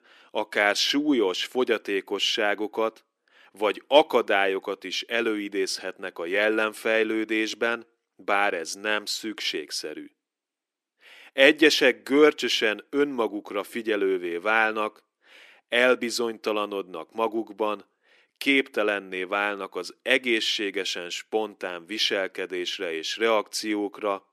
akár súlyos fogyatékosságokat, vagy akadályokat is előidézhetnek a jelenfejlődésben, bár ez nem szükségszerű. Egyesek görcsösen önmagukra figyelővé válnak, Elbizonytalanodnak magukban, képtelenné válnak az egészségesen spontán viselkedésre és reakciókra.